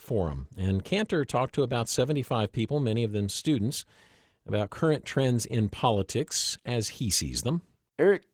Forum, and Cantor talked to about 75 people, many of them students, about current trends in politics as he sees them. Eric